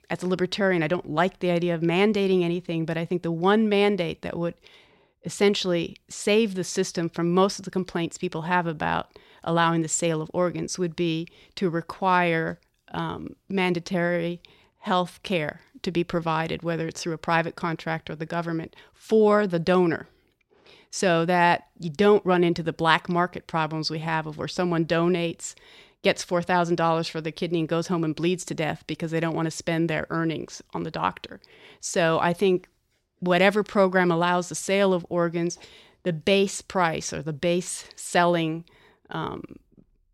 as a libertarian i don't like the idea of mandating anything but i think the one mandate that would essentially save the system from most of the complaints people have about allowing the sale of organs would be to require um, mandatory health care to be provided, whether it's through a private contract or the government, for the donor, so that you don't run into the black market problems we have of where someone donates, gets four thousand dollars for the kidney, and goes home, and bleeds to death because they don't want to spend their earnings on the doctor. So I think whatever program allows the sale of organs, the base price or the base selling,